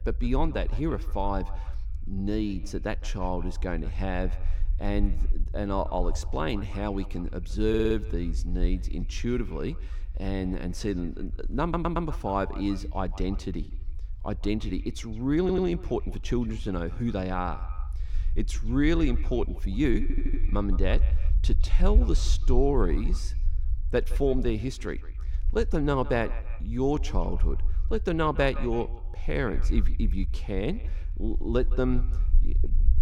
But beyond that, here are five needs that that child is going to have, and and I'll, I'll explain how we can observe these needs intuitively and, and see them. Number five is identity. Identity. It's really important for children to know who they are. It's really important for you, mum and dad. To tell the stories that form their history, let them know about your childhood. let them know about your parents if, if you can. L- let them